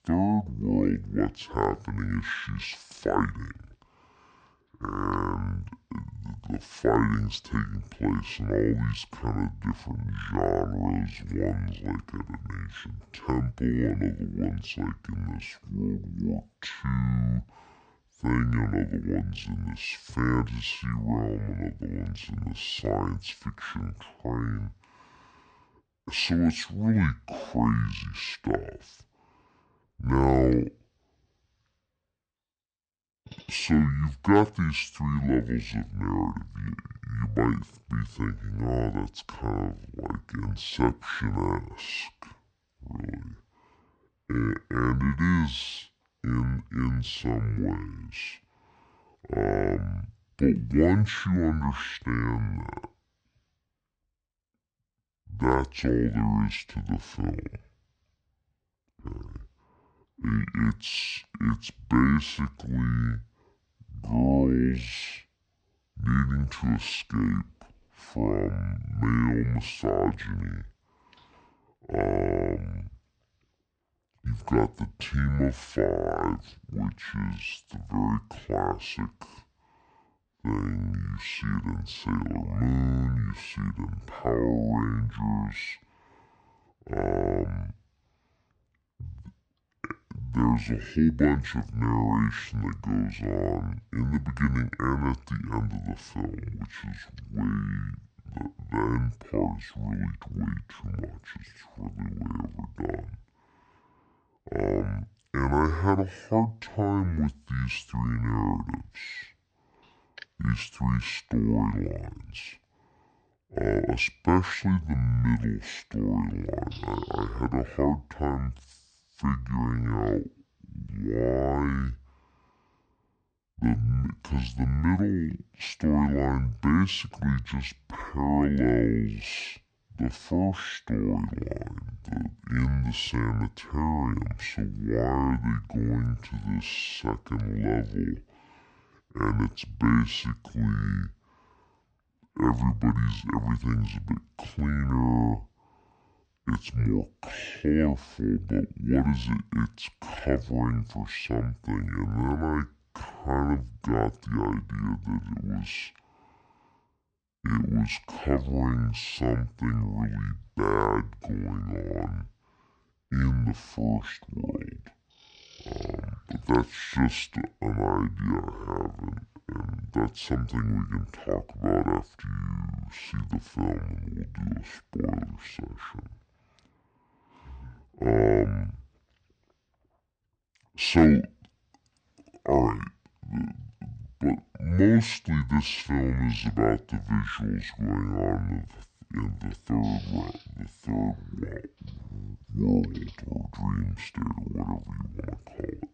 third world. What's happening is she's fighting. And the fighting's taking place in all these kind of different genres, ones like at an ancient temple, another one's like in this World War II thing, another one's in this fantasy realm, another one's in this science fiction train. So it's really crazy stuff. Now, so you've got these three levels of narrative. You, you might be thinking, oh, that's kind of like Inception-esque, really. And, and it is in, in some ways. Um, but once you understand that, that's all there is to the film, Okay. It's, it's basically girls needing to escape from male misogyny. Um, you've got the Team of Five, which is the very classic thing. You see it in Sailor Moon, you see it in Power Rangers. Um, th- there's a whole bunch of narration that goes on in the beginning and at the end of the film, which is way, the, the end part is really way too much. It's really way overdone. Um, and I had a hard time with these three narratives, these three storylines. Uh, especially the middle storyline. I, I had a hard time figuring out why because the, the middle storyline basically just parallels the first storyline, the in the sanitarium. So why are they going to this second level? and it's basically everybody's everything's a bit cleaner, it's more colorful, but what is it? it's covering for something And then I kind of got the idea that it was it was covering something really bad going on in the first world. Um, but that's just an idea I have, and, and that's something we can talk about after you see the film, and we'll do a spoiler session. Mm-hmm. Um, so, all right. The, the, but mostly, this film is about the visuals going on in the third in the third, ru- the third wo- world, or dream state, or whatever you want to call